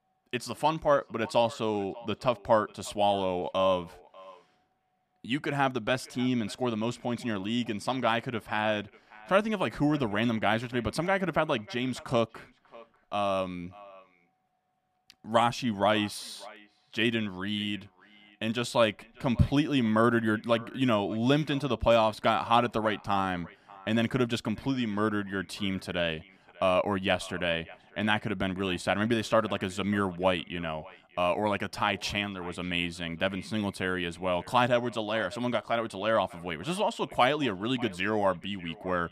it's the fun part, but it's also the tough part to swallow of... You could have the best team and score the most points in your league, and some guy could have had. I'm trying to think of like who were the random guys here today, but some guy could have had like James Cook, um, Rashi Rice, Jaden Reed, and just like completely murdered your like you know limped into the playoffs, got hot at the right time, and then could have just completely murdered your team today uh, or yesterday, and that could have been really sad. Maybe they started like a Zamir White, you know. Uh, or, like a Ty Chandler was amazing. Devin Singletary as well. Clyde Edwards Alaire. Someone got Clyde Edwards Alaire off of weight, which is also quietly a really good zero RB week. Where